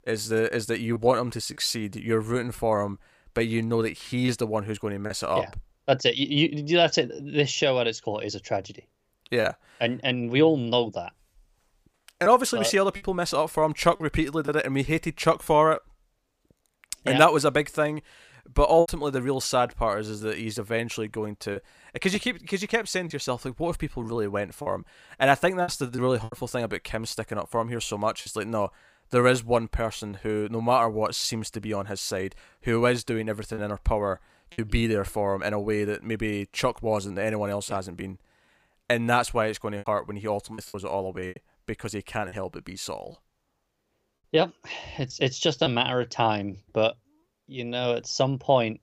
is the is that you want him to succeed. you're rooting for him, but you know that he's the one who's going to mess it up. Yeah, that's it. You, you, that's it. this show, what it's called, is a tragedy. Yeah. And and we all know that. And obviously but... we see other people mess it up for him. Chuck repeatedly did it and we hated Chuck for it. Yeah. And that was a big thing. But ultimately the real sad part is, is that he's eventually going to cause you keep because you kept saying to yourself, like, what if people really went for him? And I think that's the, the really hurtful thing about Kim sticking up for him here so much, is like, no, there is one person who, no matter what, seems to be on his side, who is doing everything in her power to be there for him in a way that maybe Chuck wasn't that anyone else yeah. hasn't been. And that's why it's going to hurt when he ultimately throws it all away because he can't help but be Saul. Yep, it's it's just a matter of time. But you know, at some point,